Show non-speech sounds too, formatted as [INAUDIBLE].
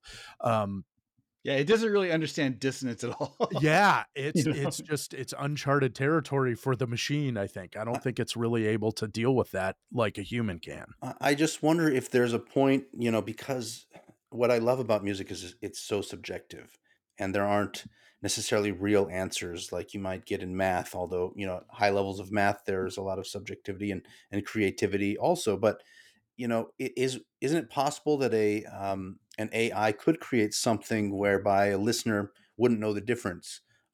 Um, yeah, it doesn't really understand dissonance at all. [LAUGHS] yeah, it's you it's know? just it's uncharted territory for the machine. I think I don't uh, think it's really able to deal with that like a human can. I just wonder if there's a point, you know, because what I love about music is it's so subjective. And there aren't necessarily real answers like you might get in math. Although you know, high levels of math, there's a lot of subjectivity and, and creativity also. But you know, it is isn't it possible that a um, an AI could create something whereby a listener wouldn't know the difference?